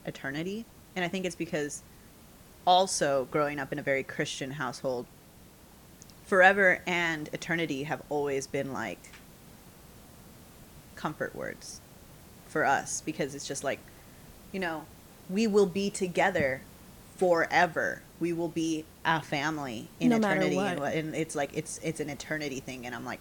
eternity and i think it's because also growing up in a very christian household forever and eternity have always been like comfort words for us because it's just like you know we will be together forever we will be a family in no eternity what. And, what, and it's like it's it's an eternity thing and i'm